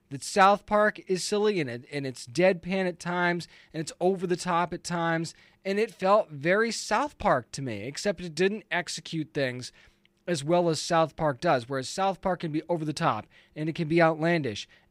that South Park is silly and it, and it's deadpan at times and it's over the top at times and it felt very South Park to me except it didn't execute things as well as South Park does whereas South Park can be over the top and it can be outlandish